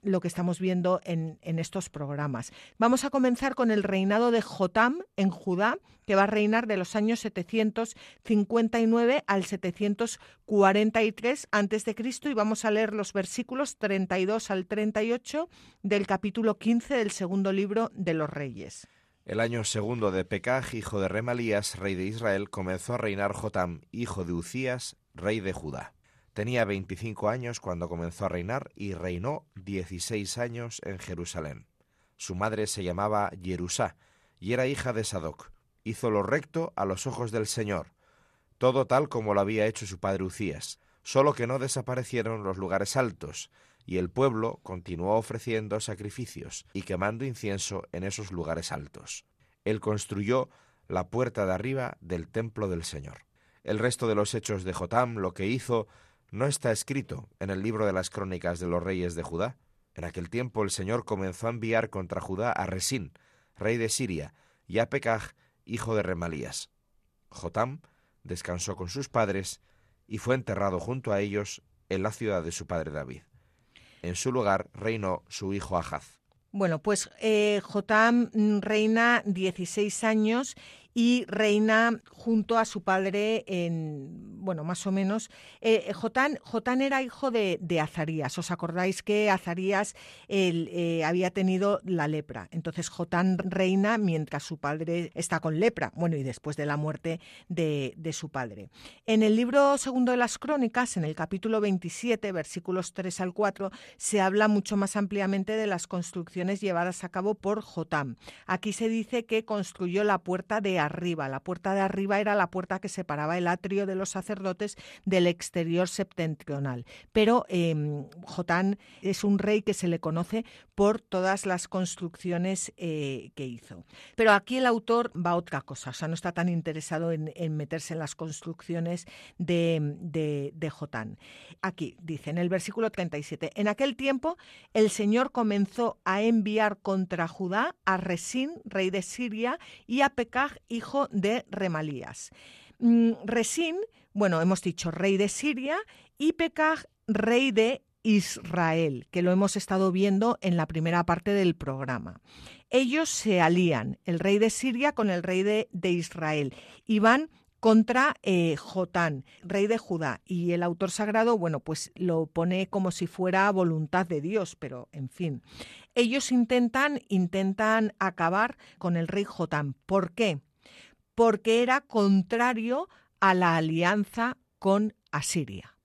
lo que estamos viendo en, en estos programas vamos a comenzar con el reinado de Jotam en Judá que va a reinar de los años 759 al 743 antes de Cristo y vamos a leer los versículos 32 al 38 del capítulo 15 del segundo libro de los Reyes el año segundo de Pekaj, hijo de Remalías rey de Israel comenzó a reinar Jotam hijo de Ucías rey de Judá. Tenía veinticinco años cuando comenzó a reinar y reinó dieciséis años en Jerusalén. Su madre se llamaba Jerusá y era hija de Sadoc. Hizo lo recto a los ojos del Señor, todo tal como lo había hecho su padre Ucías, solo que no desaparecieron los lugares altos y el pueblo continuó ofreciendo sacrificios y quemando incienso en esos lugares altos. Él construyó la puerta de arriba del templo del Señor. El resto de los hechos de Jotam lo que hizo no está escrito en el libro de las crónicas de los reyes de Judá. En aquel tiempo el Señor comenzó a enviar contra Judá a Resín, rey de Siria, y a Pekaj, hijo de Remalías. Jotam descansó con sus padres y fue enterrado junto a ellos en la ciudad de su padre David. En su lugar reinó su hijo Ajaz. Bueno, pues eh, Jotam reina 16 años y reina junto a su padre en, bueno, más o menos, eh, Jotán, Jotán era hijo de, de Azarías, os acordáis que Azarías eh, había tenido la lepra, entonces Jotán reina mientras su padre está con lepra, bueno, y después de la muerte de, de su padre. En el libro Segundo de las Crónicas, en el capítulo 27, versículos 3 al 4, se habla mucho más ampliamente de las construcciones llevadas a cabo por Jotán. Aquí se dice que construyó la puerta de arriba. La puerta de arriba era la puerta que separaba el atrio de los sacerdotes del exterior septentrional. Pero eh, Jotán es un rey que se le conoce por todas las construcciones eh, que hizo. Pero aquí el autor va a otra cosa. O sea, no está tan interesado en, en meterse en las construcciones de, de, de Jotán. Aquí dice, en el versículo 37, en aquel tiempo el Señor comenzó a enviar contra Judá a Resín, rey de Siria, y a Pecaj hijo de Remalías. Resín, bueno, hemos dicho rey de Siria y Pekah, rey de Israel, que lo hemos estado viendo en la primera parte del programa. Ellos se alían, el rey de Siria con el rey de, de Israel, y van contra eh, Jotán, rey de Judá. Y el autor sagrado, bueno, pues lo pone como si fuera voluntad de Dios, pero en fin. Ellos intentan, intentan acabar con el rey Jotán. ¿Por qué? Porque era contrario a la alianza con Asiria.